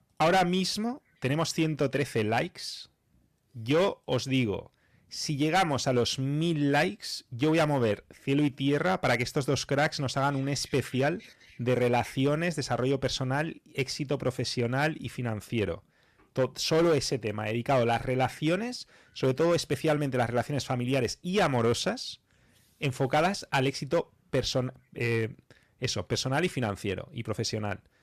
Ahora mismo tenemos 113 likes. Yo os digo, si llegamos a los 1000 likes, yo voy a mover cielo y tierra para que estos dos cracks nos hagan un especial de relaciones, desarrollo personal, éxito profesional y financiero. Todo, solo ese tema dedicado a las relaciones. Sobre todo, especialmente las relaciones familiares y amorosas, enfocadas al éxito perso- eh, eso, personal y financiero y profesional.